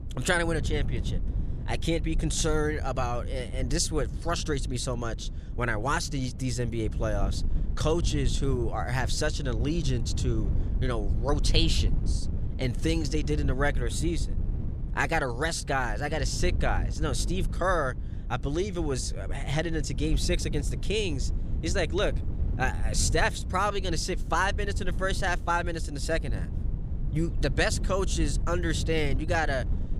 I'm trying to win a championship. I can't be concerned about, and this is what frustrates me so much when I watch these, these NBA playoffs coaches who are, have such an allegiance to, you know, rotations. And things they did in the regular season, I gotta rest guys. I gotta sit guys. You no, know, Steve Kerr, I believe it was heading into Game Six against the Kings. He's like, "Look, uh, Steph's probably gonna sit five minutes in the first half, five minutes in the second half." You, the best coaches understand. You gotta